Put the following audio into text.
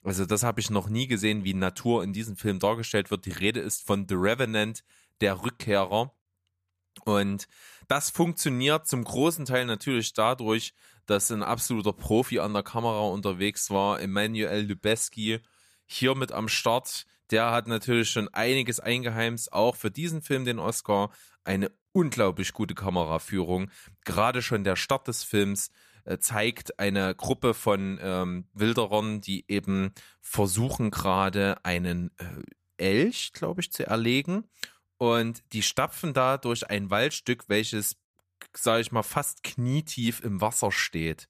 Also das habe ich noch nie gesehen, wie Natur in diesem Film dargestellt wird. Die Rede ist von The Revenant, der Rückkehrer. Und das funktioniert zum großen Teil natürlich dadurch, dass ein absoluter Profi an der Kamera unterwegs war. Emmanuel Lubeski hier mit am Start. Der hat natürlich schon einiges eingeheimst. Auch für diesen Film, den Oscar, eine unglaublich gute Kameraführung. Gerade schon der Start des Films zeigt eine Gruppe von Wilderern, die eben versuchen gerade einen Elch, glaube ich, zu erlegen. Und die stapfen da durch ein Waldstück, welches, sage ich mal, fast knietief im Wasser steht.